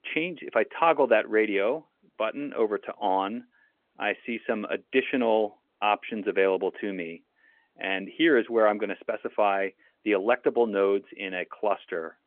change, if I toggle that radio button over to on, I see some additional options available to me and here is where i'm going to specify the electable nodes in a cluster